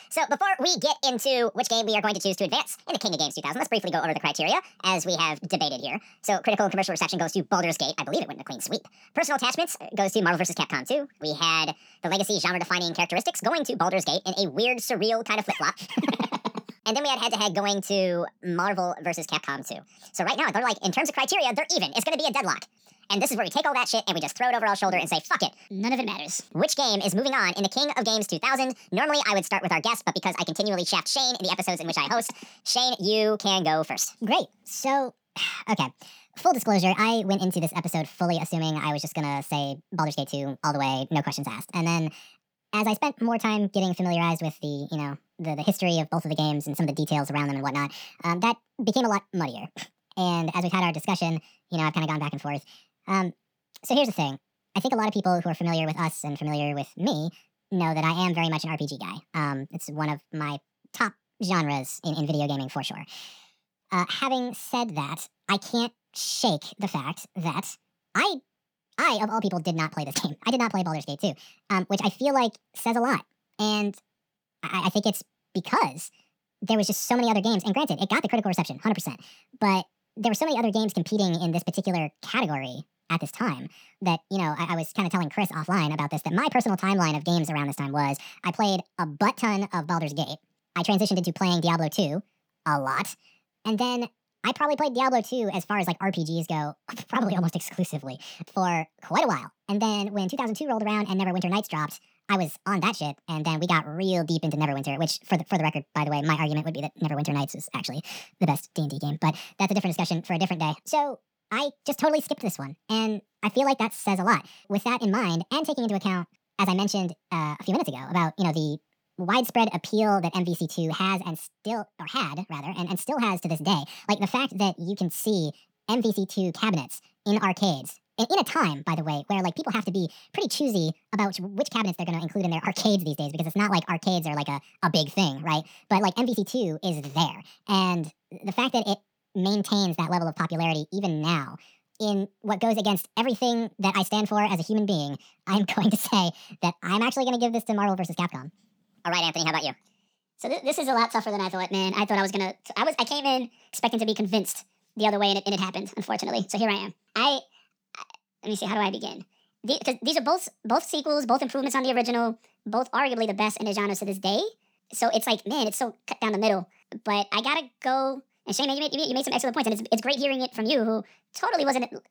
So, before we get into which game we are going to choose to advance in the King of Games 2000, let's briefly go over the criteria as we have debated here. So, critical and commercial reception goes to Baldur's Gate. I believe it went in a clean sweep. Personal attachments goes to Marvel vs. Capcom 2. We had the legacy genre defining characteristics going to Baldur's Gate in a weird, surreal kind of flip flop. and then we had head to head going to Marvel versus Capcom 2. So right now they're like in terms of criteria they're even. It's going to be a deadlock. And this is where we take all that shit and we just throw it over our shoulder and say fuck it. None of it matters. Which game is moving on in the King of Games 2000? Normally I would start with our guest, but because I continually shaft Shane in the episodes in which I host, Shane, you can go first. Great. So Okay. Full disclosure, I went into this episode fully assuming I was just gonna say Baldur's Gate 2 all the way, no questions asked. And then as I spent more time getting familiarized with the, you know, the the history of both of the games and some of the details around them and whatnot, um, that became a lot muddier. and as we've had our discussion, you know, I've kind of gone back and forth. Um so here's the thing. I think a lot of people who are familiar with us and familiar with me know that I am very much an RPG guy. Um, it's one of my top genres in, in video gaming for sure. Uh, having said that, I can't shake the fact that I, I, of all people, did not play this game, I did not play Baldur's Gate 2. Um, which i feel like says a lot and I, I think it's because there was just so many other games and granted it got the critical reception 100% but there were so many other games competing in this particular category at this time that you know i, I was kind of telling chris offline about this that my personal timeline of games around this time was i played a butt ton of Baldur's Gate. I transitioned into playing Diablo 2 a lot. And then I probably played Diablo 2 as far as like RPGs go, probably almost exclusively for quite a while. And then when 2002 rolled around and Never Winter Nights dropped, I was on that shit and then we got real deep into Neverwinter which for the, for the record by the way my argument would be that Neverwinter Nights was actually the best D&D game but that's a different discussion for a different day. So I just totally skipped this one and I feel like that says a lot. With that in mind and taking into account as I mentioned uh, a few minutes ago about, you know, the Widespread appeal that MVC2 has and still, or had rather, and and still has to this day, like the fact that you can see MVC2 cabinets in arcades and in a time, by the way, where like people have to be pretty choosy about which, which cabinets they're going to include in their arcades these days because it's not like arcades are like a a big thing, right? But like MVC2 is there and the fact that it maintains that level of popularity even now in what goes against everything that i stand for as a human being i am going to say that i am actually going to give this to marvel versus capcom all right anthony how about you so th- this is a lot tougher than i thought man i thought i was going to i was i came in expecting to be convinced the other way and it and it happened unfortunately so here I am I, I let me see how do I begin because the, these are both both sequels both improvements on the original both arguably the best in the genres to this day so it's like man it's so cut down the middle but I gotta go and Shane man you made you made, you made some excellent points and it's it's great hearing it from you who totally wasn't